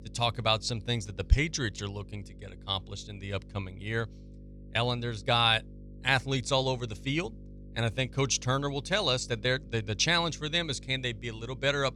to talk about some things that the Patriots are looking to get accomplished in the upcoming year. Ellender's got athletes all over the field, and I think Coach Turner will tell us that the, the challenge for them is can they be a little better up